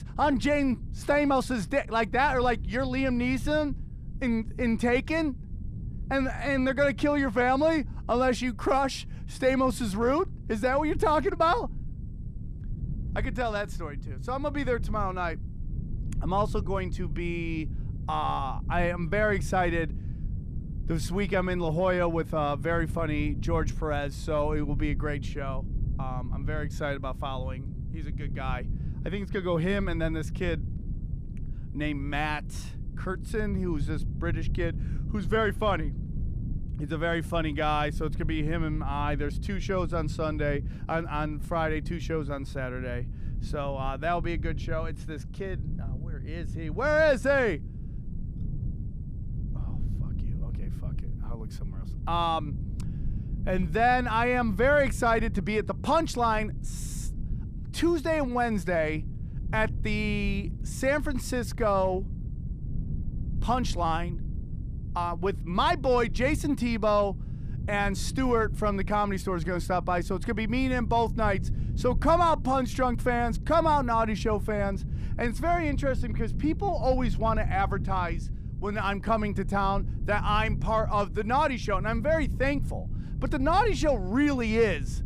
on Jane Stamos's dick, like that, or like, you're Liam Neeson in, in Taken, and, and they're gonna kill your family unless you crush Stamos's root? Is that what you're talking about? I could tell that story too. So I'm going to be there tomorrow night. I'm also going to be, uh, I am very excited. This week I'm in La Jolla with a very funny George Perez. So it will be a great show. Um, I'm very excited about following. He's a good guy. I think it's going to go him and then this kid named Matt Kurtzen, who's this British kid who's very funny. He's a very funny guy, so it's gonna be him and I. There's two shows on Sunday, on, on Friday, two shows on Saturday, so uh, that'll be a good show. It's this kid. Uh, where is he? Where is he? Oh fuck you. Okay, fuck it. I'll look somewhere else. Um, and then I am very excited to be at the Punchline s- Tuesday and Wednesday at the San Francisco Punchline. Uh, with my boy Jason Tebow and Stuart from the comedy store is going to stop by. So it's going to be me and him both nights. So come out, Punch Drunk fans. Come out, Naughty Show fans. And it's very interesting because people always want to advertise when I'm coming to town that I'm part of the Naughty Show. And I'm very thankful. But the Naughty Show really is